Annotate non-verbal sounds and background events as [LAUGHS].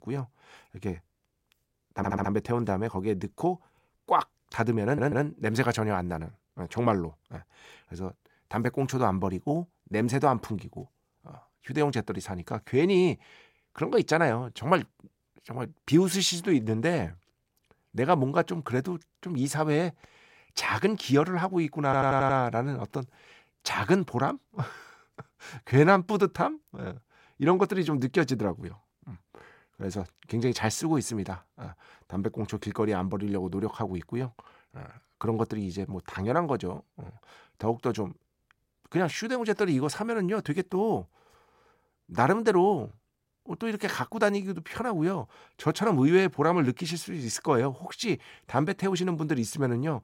이렇게 담배 태운 다음에 거기에 넣고 꽉 닫으면은 냄새가 전혀 안 나는 정말로 그래서 담배꽁초도 안 버리고 냄새도 안 풍기고 휴대용 재떨이 사니까 괜히 그런 거 있잖아요. 정말, 정말 비웃으실 수도 있는데 내가 뭔가 좀 그래도 좀이 사회에 작은 기여를 하고 있구나라는 어떤 작은 보람 [LAUGHS] 괜한 뿌듯함 이런 것들이 좀 느껴지더라고요. 그래서 굉장히 잘 쓰고 있습니다. 담배꽁초 길거리 에안 버리려고 노력하고 있고요. 그런 것들이 이제 뭐 당연한 거죠. 더욱더 좀, 그냥 휴대용 제떨이 이거 사면은요, 되게 또, 나름대로, 또 이렇게 갖고 다니기도 편하고요. 저처럼 의외의 보람을 느끼실 수도 있을 거예요. 혹시 담배 태우시는 분들 있으면은요.